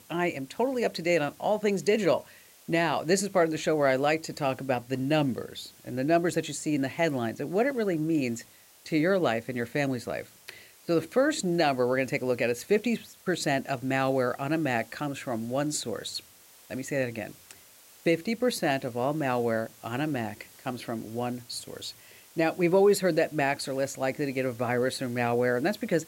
I am totally up to date on all things digital. Now, this is part of the show where I like to talk about the numbers and the numbers that you see in the headlines and what it really means to your life and your family's life. So, the first number we're going to take a look at is 50% of malware on a Mac comes from one source. Let me say that again 50% of all malware on a Mac comes from one source. Now, we've always heard that Macs are less likely to get a virus or malware, and that's because